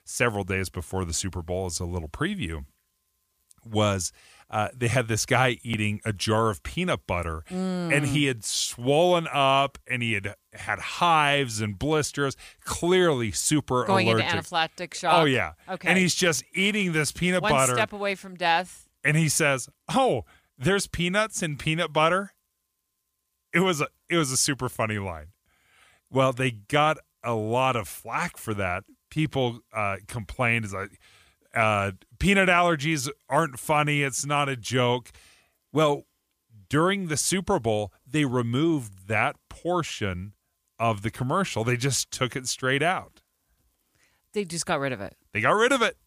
several days before the Super Bowl as a little preview was uh they had this guy eating a jar of peanut butter mm. and he had swollen up and he had had hives and blisters clearly super going allergic. into anaphylactic shock oh yeah okay and he's just eating this peanut One butter step away from death and he says oh there's peanuts in peanut butter it was a it was a super funny line well they got a lot of flack for that people uh complained as uh, i peanut allergies aren't funny it's not a joke well during the super bowl they removed that portion of the commercial they just took it straight out they just got rid of it they got rid of it